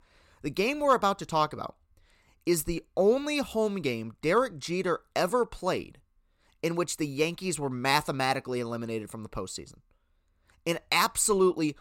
The game we're about to talk about is the only home game Derek Jeter ever played in which the Yankees were mathematically eliminated from the postseason. An absolutely